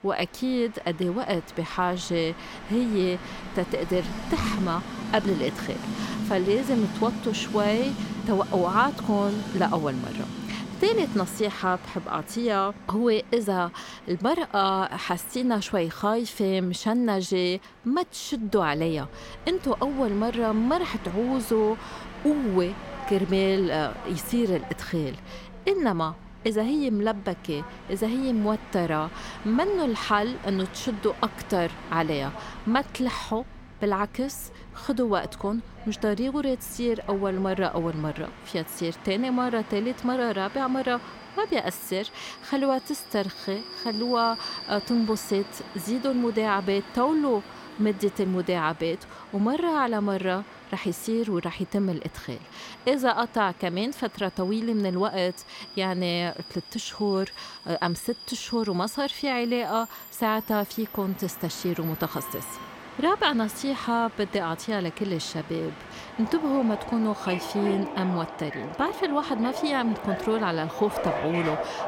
وأكيد أدي وقت بحاجة هي تقدر تحمى قبل الإدخال فلازم توطوا شوي توقف اوعاتكم لاول مره. ثالث نصيحه بحب اعطيها هو اذا المراه حسينا شوي خايفه مشنجه ما تشدوا عليها، انتم اول مره ما رح تعوزوا قوه كرمال يصير الادخال انما إذا هي ملبكة، إذا هي موترة، منو الحل إنه تشدوا أكثر عليها، ما تلحوا، بالعكس خدوا وقتكم مش ضروري تصير أول مرة أول مرة فيا تصير تاني مرة تالت مرة رابع مرة ما بيأثر خلوها تسترخي خلوها تنبسط زيدوا المداعبات طولوا مدة المداعبات ومرة على مرة رح يصير ورح يتم الإدخال إذا قطع كمان فترة طويلة من الوقت يعني ثلاثة شهور أم ست شهور وما صار في علاقة ساعتها فيكم تستشيروا متخصص رابع نصيحة بدي أعطيها لكل الشباب انتبهوا ما تكونوا خايفين أم موترين بعرف الواحد ما في يعمل كنترول على الخوف تبعوله